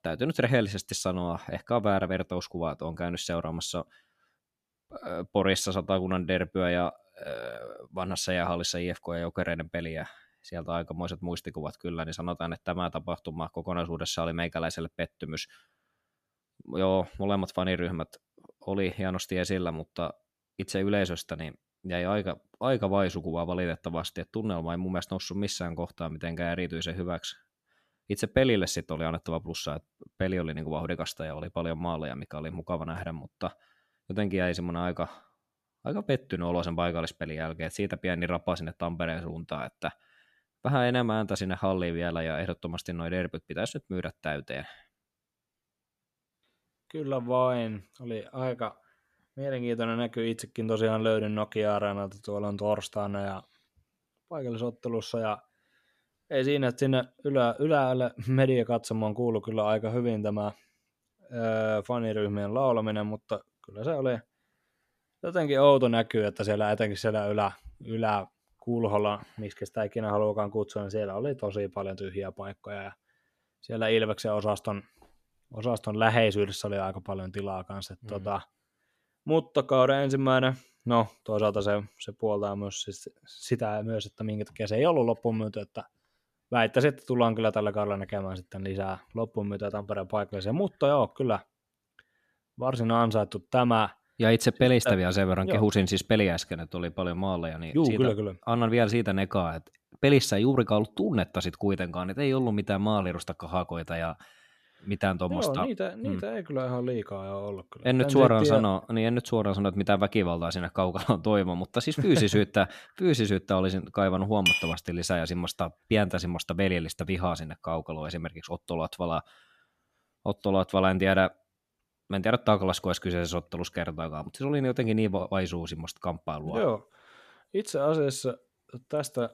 täytyy nyt rehellisesti sanoa, ehkä on väärä vertauskuva, että olen käynyt seuraamassa Porissa satakunnan derpyä ja vanhassa jäähallissa IFK ja jokereiden peliä. Sieltä aikamoiset muistikuvat kyllä, niin sanotaan, että tämä tapahtuma kokonaisuudessa oli meikäläiselle pettymys. Joo, molemmat faniryhmät oli hienosti esillä, mutta itse yleisöstä niin jäi aika, aika vaisukuvaa valitettavasti, että tunnelma ei mun mielestä noussut missään kohtaa mitenkään erityisen hyväksi. Itse pelille sit oli annettava plussa, että peli oli niinku vauhdikasta ja oli paljon maaleja, mikä oli mukava nähdä, mutta jotenkin jäi semmoinen aika, aika pettynyt olo sen paikallispelin jälkeen, että siitä pieni rapa sinne Tampereen suuntaan, että vähän enemmän ääntä sinne halliin vielä ja ehdottomasti noin derbyt pitäisi nyt myydä täyteen. Kyllä vain, oli aika mielenkiintoinen näky, itsekin tosiaan löydin nokia että tuolla on torstaina ja paikallisottelussa ja ei siinä, että sinne ylä, yläälle mediakatsomaan kuulu kyllä aika hyvin tämä äh, faniryhmien laulaminen, mutta kyllä se oli jotenkin outo näkyy, että siellä etenkin siellä ylä, yläkulholla, miksi sitä ikinä haluaakaan kutsua, niin siellä oli tosi paljon tyhjiä paikkoja ja siellä Ilveksen osaston, osaston läheisyydessä oli aika paljon tilaa kanssa, mm-hmm. tuota, mutta kauden ensimmäinen, no toisaalta se, se puoltaa myös siis sitä myös, että minkä takia se ei ollut loppuun että väittäisin, että tullaan kyllä tällä kaudella näkemään sitten lisää loppumyyntöä Tampereen paikallisia, mutta joo, kyllä varsin ansaittu tämä. Ja itse pelistä sitten, vielä sen verran kehusin, siis peliä äsken, että oli paljon maaleja, niin Juu, siitä kyllä, kyllä. annan vielä siitä nekaa, että pelissä ei juurikaan ollut tunnetta kuitenkaan, että ei ollut mitään maalirustakka hakoita ja mitään tuommoista. niitä, niitä mm. ei kyllä ihan liikaa ole ollut. Kyllä. En, en, nyt sano, niin en, nyt suoraan sano, että mitään väkivaltaa siinä kaukana on mutta siis fyysisyyttä, fyysisyyttä olisin kaivannut huomattavasti lisää ja semmoista pientä semmoista veljellistä vihaa sinne kaukaloon, esimerkiksi Otto Latvala, Otto Latvala, en tiedä, Mä en tiedä, taakalasko olisi kyseessä sottelussa mutta se oli jotenkin niin vaisuu semmoista Joo. Itse asiassa tästä